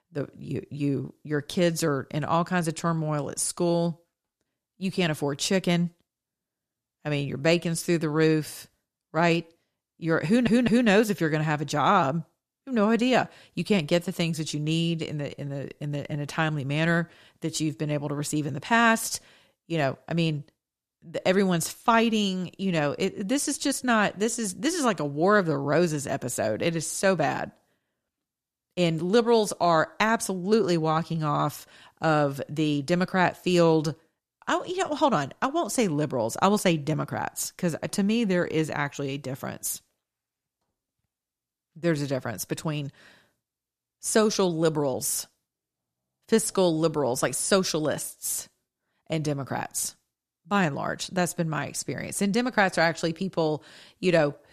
The, you you your kids are in all kinds of turmoil at school. You can't afford chicken. I mean your bacon's through the roof, right you're, who knows if you're gonna have a job? Have no idea. you can't get the things that you need in the in the in the in a timely manner that you've been able to receive in the past. you know I mean the, everyone's fighting you know it, this is just not this is this is like a war of the Roses episode. It is so bad. And liberals are absolutely walking off of the Democrat field. I, you know, hold on. I won't say liberals. I will say Democrats because to me, there is actually a difference. There's a difference between social liberals, fiscal liberals, like socialists, and Democrats. By and large, that's been my experience. And Democrats are actually people, you know,